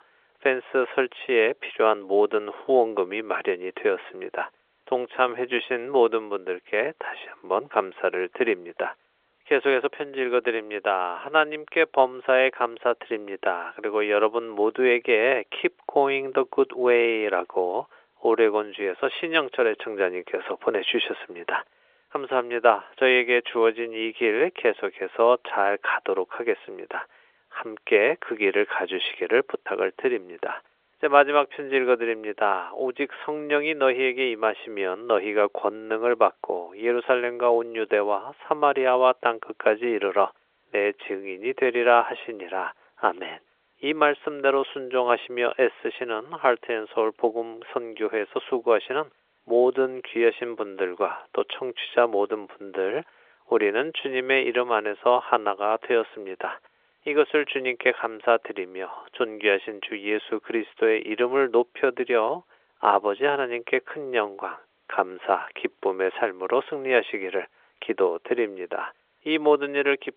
펜스 설치에 필요한 모든 후원금이 마련이 되었습니다. 동참해 주신 모든 분들께 다시 한번 감사를 드립니다. 계속해서 편지 읽어 드립니다. 하나님께 범사에 감사드립니다. 그리고 여러분 모두에게 keep going the good way라고 오레곤주에서 신영철의 청자님께서 보내주셨습니다. 감사합니다. 저희에게 주어진 이길 계속해서 잘 가도록 하겠습니다. 함께 그 길을 가주시기를 부탁을 드립니다. 이제 마지막 편지 읽어드립니다. 오직 성령이 너희에게 임하시면 너희가 권능을 받고 예루살렘과 온 유대와 사마리아와 땅 끝까지 이르러 내 증인이 되리라 하시니라. 아멘. 이 말씀대로 순종하시며 애쓰시는 할트앤솔 복음 선교회에서 수고하시는 모든 귀하신 분들과 또 청취자 모든 분들, 우리는 주님의 이름 안에서 하나가 되었습니다. 이것을 주님께 감사드리며 존귀하신 주 예수 그리스도의 이름을 높여 드려 아버지 하나님께 큰 영광, 감사, 기쁨의 삶으로 승리하시기를 기도드립니다. 이 모든 일을